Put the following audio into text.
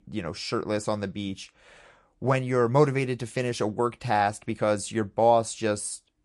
you know shirtless on the beach when you're motivated to finish a work task because your boss just